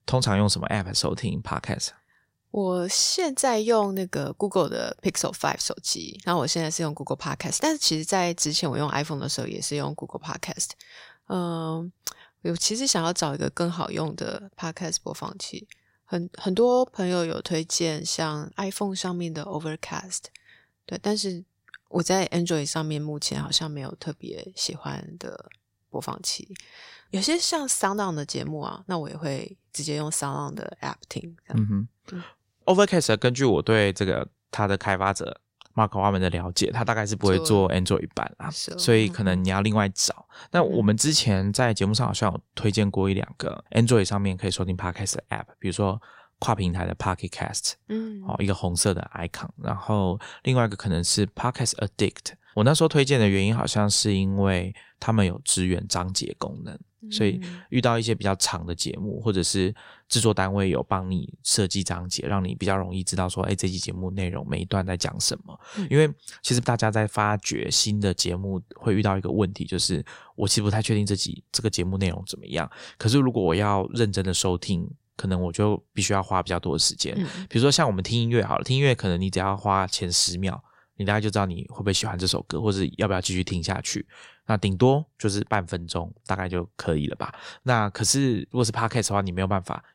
通常用什么 App 收听 Podcast？我现在用那个 Google 的 Pixel Five 手机，然後我现在是用 Google Podcast。但是其实在之前我用 iPhone 的时候也是用 Google Podcast。嗯，我其实想要找一个更好用的 Podcast 播放器。很很多朋友有推荐像 iPhone 上面的 Overcast，对，但是我在 Android 上面目前好像没有特别喜欢的。播放器有些像 Sound 的节目啊，那我也会直接用 Sound 的 App 听。嗯哼，Overcast 根据我对这个它的开发者 Mark 花们的了解，它大概是不会做 Android 版啦，嗯、所以可能你要另外找。嗯、那我们之前在节目上好像有推荐过一两个 Android 上面可以收听 Podcast 的 App，比如说跨平台的 Pocket Cast，嗯，哦一个红色的 Icon，然后另外一个可能是 Podcast Addict。我那时候推荐的原因，好像是因为他们有支援章节功能、嗯，所以遇到一些比较长的节目，或者是制作单位有帮你设计章节，让你比较容易知道说，哎、欸，这期节目内容每一段在讲什么、嗯。因为其实大家在发掘新的节目，会遇到一个问题，就是我其实不太确定这期这个节目内容怎么样。可是如果我要认真的收听，可能我就必须要花比较多的时间、嗯。比如说像我们听音乐好了，听音乐可能你只要花前十秒。你大概就知道你会不会喜欢这首歌，或者要不要继续听下去。那顶多就是半分钟，大概就可以了吧。那可是如果是 p o c a s t 的话，你没有办法